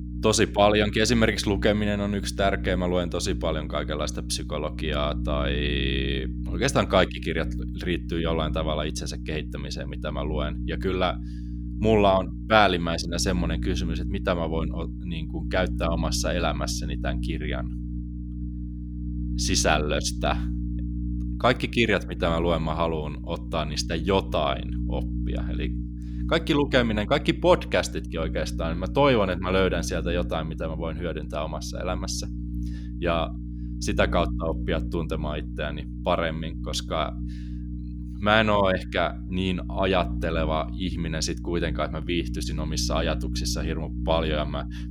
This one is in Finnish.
Tosi paljonkin. Esimerkiksi lukeminen on yksi tärkeä. Mä luen tosi paljon kaikenlaista psykologiaa. Tai... Oikeastaan kaikki kirjat riittyy jollain tavalla itsensä kehittämiseen, mitä mä luen. Ja kyllä mulla on päällimmäisenä semmoinen kysymys, että mitä mä voin o- niin käyttää omassa elämässäni tämän kirjan sisällöstä. Kaikki kirjat, mitä mä luen, mä haluan ottaa niistä jotain oppia, eli kaikki lukeminen, kaikki podcastitkin oikeastaan, niin mä toivon, että mä löydän sieltä jotain, mitä mä voin hyödyntää omassa elämässä ja sitä kautta oppia tuntemaan itseäni paremmin, koska Mä en ole ehkä niin ajatteleva ihminen sit kuitenkaan, että mä viihtyisin omissa ajatuksissa hirmu paljon ja mä